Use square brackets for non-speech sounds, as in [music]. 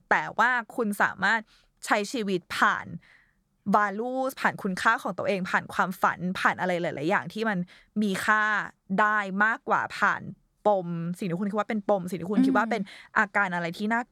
แต่ว่าคุณสามารถใช้ชีวิตผ่านบาลูผ мин- [gon] <tune-th> ่านคุณค่าของตัวเองผ่านความฝันผ่านอะไรหลายๆอย่างที่มันมีค่าได้มากกว่าผ่านปมสิ่งที่คุณคิดว่าเป็นปมสิ่งที่คุณคิดว่าเป็นอาการอะไรที่น่า